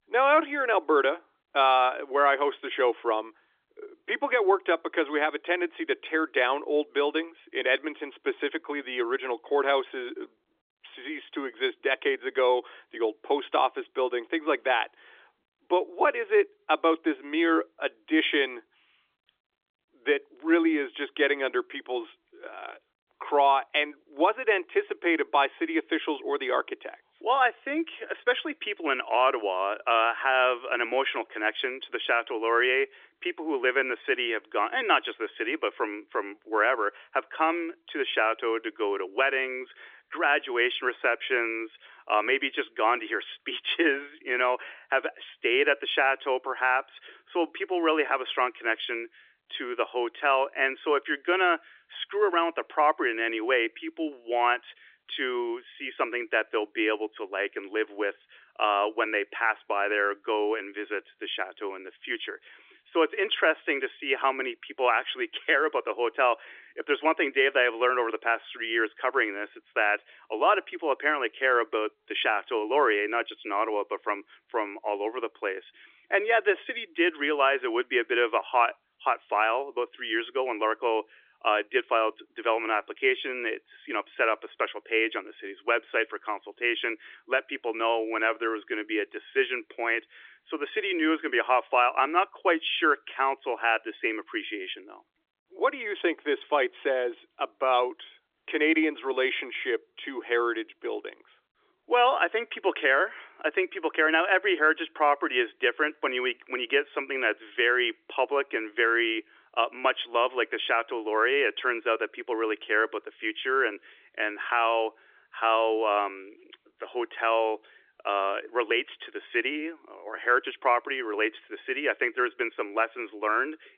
now out here in alberta uh, where i host the show from people get worked up because we have a tendency to tear down old buildings in edmonton specifically the original courthouses ceased to exist decades ago the old post office building things like that but what is it about this mere addition that really is just getting under people's uh, Craw, and was it anticipated by city officials or the architects well i think especially people in ottawa uh, have an emotional connection to the chateau laurier people who live in the city have gone and not just the city but from from wherever have come to the chateau to go to weddings graduation receptions uh, maybe just gone to hear speeches you know have stayed at the chateau perhaps so people really have a strong connection to the hotel, and so if you're gonna screw around with the property in any way, people want to see something that they'll be able to like and live with uh, when they pass by there, go and visit the chateau in the future. So it's interesting to see how many people actually care about the hotel. If there's one thing Dave that I've learned over the past three years covering this, it's that a lot of people apparently care about the Chateau Laurier, not just in Ottawa, but from from all over the place. And yeah, the city did realize it would be a bit of a hot. Hot file about three years ago when Larco uh, did file development application. it's you know set up a special page on the city's website for consultation, let people know whenever there was going to be a decision point. So the city knew it was going to be a hot file. I'm not quite sure council had the same appreciation though. What do you think this fight says about Canadians' relationship to heritage buildings? Well, I think people care. I think people care now. Every heritage property is different. When you when you get something that's very public and very uh, much loved, like the Chateau Laurier, it turns out that people really care about the future and and how how um, the hotel uh, relates to the city or heritage property relates to the city. I think there's been some lessons learned